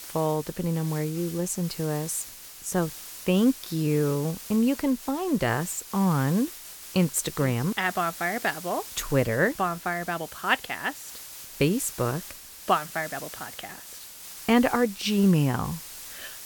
depending on where you listen to us. So thank you. And you can find us on Instagram at BonfireBabble, Twitter, BonfireBabblePodcast, Podcast, Facebook, BonfireBabblePodcast, Podcast, and our Gmail,